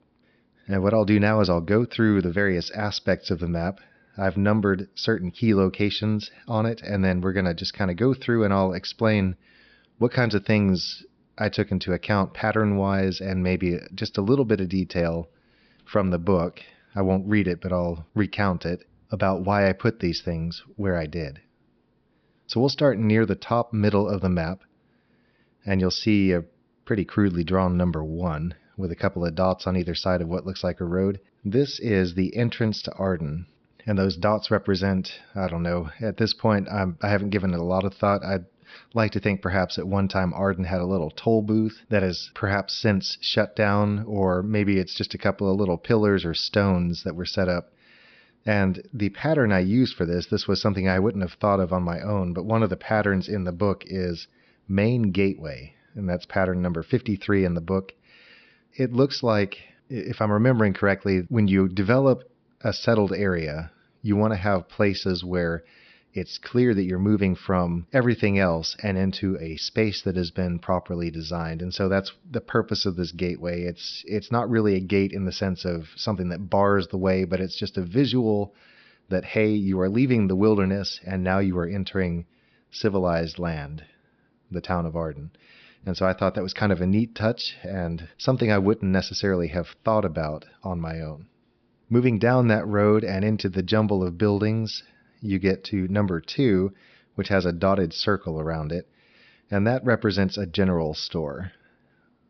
And what I'll do now is I'll go through the various aspects of the map. I've numbered certain key locations on it, and then we're going to just kind of go through and I'll explain what kinds of things i took into account pattern-wise and maybe just a little bit of detail from the book i won't read it but i'll recount it about why i put these things where i did so we'll start near the top middle of the map and you'll see a pretty crudely drawn number one with a couple of dots on either side of what looks like a road this is the entrance to arden and those dots represent i don't know at this point I'm, i haven't given it a lot of thought i Like to think perhaps at one time Arden had a little toll booth that has perhaps since shut down, or maybe it's just a couple of little pillars or stones that were set up. And the pattern I used for this, this was something I wouldn't have thought of on my own, but one of the patterns in the book is Main Gateway, and that's pattern number 53 in the book. It looks like, if I'm remembering correctly, when you develop a settled area, you want to have places where it's clear that you're moving from everything else and into a space that has been properly designed. And so that's the purpose of this gateway. It's, it's not really a gate in the sense of something that bars the way, but it's just a visual that, hey, you are leaving the wilderness and now you are entering civilized land, the town of Arden. And so I thought that was kind of a neat touch and something I wouldn't necessarily have thought about on my own. Moving down that road and into the jumble of buildings. You get to number two, which has a dotted circle around it, and that represents a general store.